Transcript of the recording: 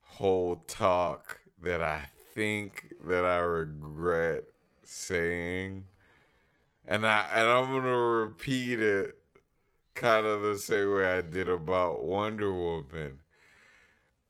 whole talk that i think that i regret saying and i and i'm going to repeat it kind of the same way i did about wonder woman